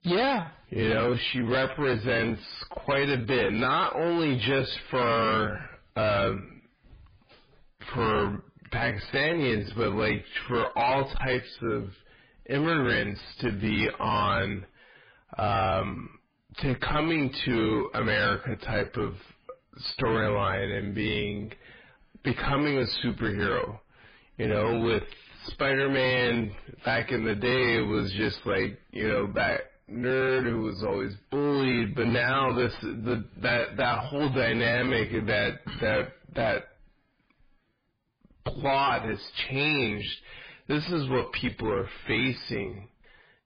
Yeah, you know, she represents quite a bit, not only just for um, for Pakistanis, but like for all types of immigrants to be on um, to coming to America type of storyline and being becoming a superhero you know with spider-man back in the day it was just like you know that nerd who was always bullied but mm-hmm. now this the, that that whole dynamic that that that plot has changed this is what people are facing